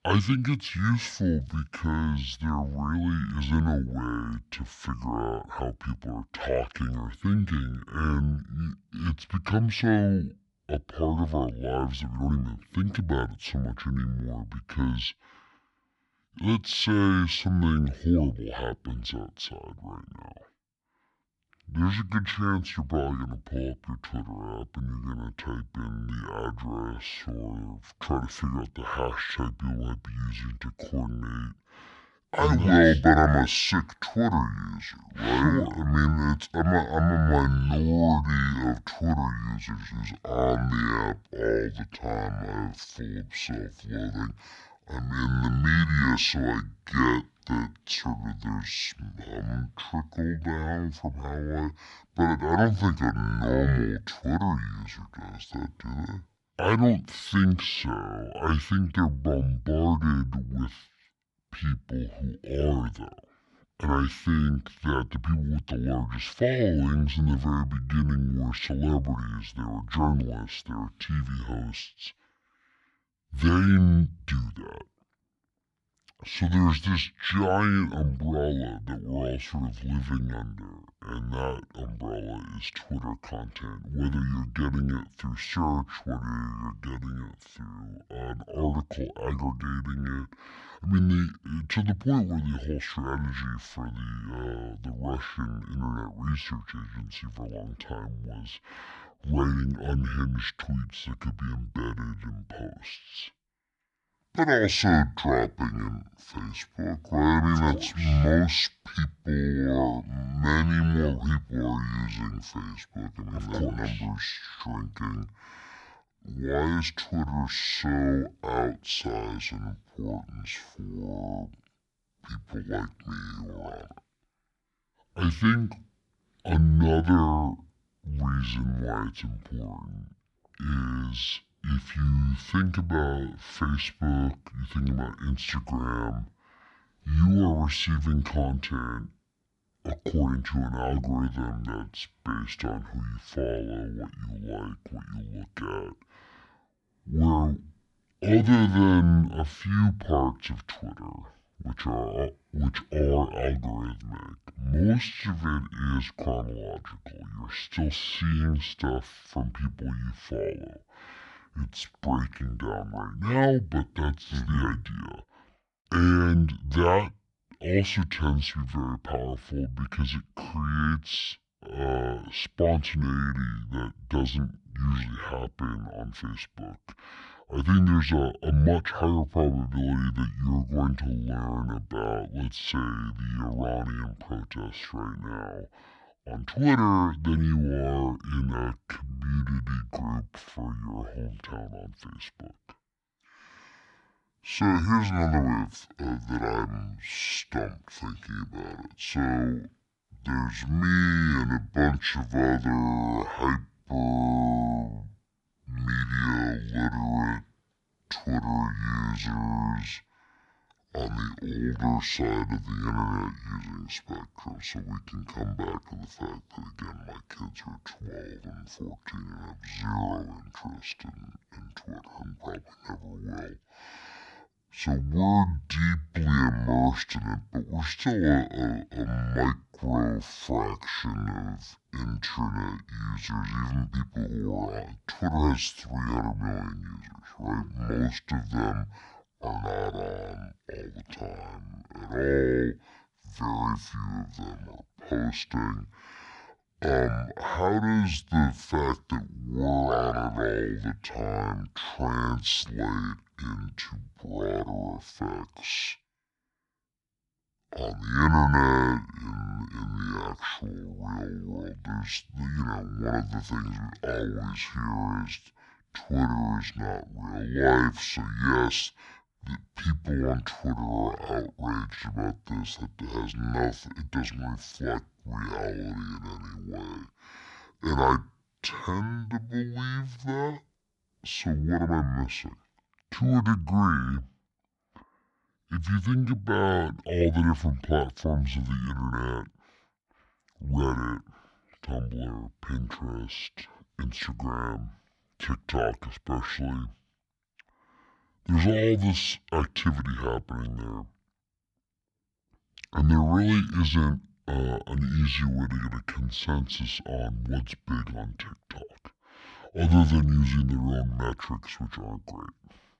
I think it's useful because there really isn't a way to figure out how people are talking or thinking. And it's become so a part of our lives that we don't even think about it so much anymore. Because let's say something horrible happens outside right now. There's a good chance you're probably going to pull up your Twitter app and you're going to type in the address or try to figure out the hashtag you might be using to coordinate. And I will, but I'm a sick Twitter user, right? Sure. I mean, it's i'm a, I'm a minority of Twitter users who's on the app all the time. I'm full of self-loathing. I'm in the media, so I get that sort of there's some trickle down from how I but I don't think a normal Twitter user does that, do they? I don't think so. I think they're bombarded with people who are, though. And I think that the people with the largest followings in the very beginning were celebrities. They were journalists. They were TV hosts. They do that, so there's this giant umbrella that we're all sort of living under, and that umbrella is Twitter content. Whether you're getting it through search, whether you're getting it through an article aggregating it, I mean, the, to the point where the whole strategy for the uh, the Russian Internet Research Agency for a long time was writing unhinged tweets that could be embedded in posts, but also dropping in Facebook, right? I mean, that's most people or many more people are using Facebook. I mean, of that course. number's shrinking. Why is Twitter so outsized in importance for people like me who are on it? I think another reason why it's important is if you think about Facebook, you think about Instagram, you are receiving content according to an algorithm that's based on who you follow, what you like, what you look at, where other than a few parts of Twitter, which are which are algorithmic. Most of it is chronological. You're still seeing stuff from people you follow. It's breaking down right now, but that's mm-hmm. the idea. And that also tends to be very powerful because it creates uh, spontaneity that doesn't usually happen on facebook i think there's a, a much higher probability that you're going to learn about let's say the iranian protests right now on twitter than you are in a community group for your hometown on facebook so here's another way of, uh, that i'm stumped thinking about it so there's me and a bunch of other hyper media literate twitter users on the older side of the internet using spectrum. So we can come back to the fact that, again, my kids are 12 and 14 and have zero interest in, in Twitter and probably never will. So we're deeply immersed in it, but we're still a, a micro fraction of internet users, even people who are on Twitter has 300 million users, right? Most of them are not on all the time at all. Very few of them are posting. Um, how does the fact that we're on it all the time translate into broader effects? On the internet, in, in the actual real world, there's, you know, one of the things we always hear is Twitter is not real life. So, yes, the people on Twitter are outraged about this. That it has nothing, it doesn't reflect reality in any way. And I tend to believe that. So, what am I missing? To a degree, if you think about all the different platforms of the internet, Reddit, Tumblr, Pinterest, Instagram, TikTok, especially, there's all this activity happening there. And there really isn't uh, an easy way to get a consensus on what's big on TikTok other than using their own metrics, which aren't great.